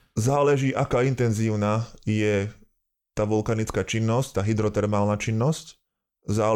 Záleží, aká intenzívna je tá vulkanická činnosť, tá hydrotermálna činnosť.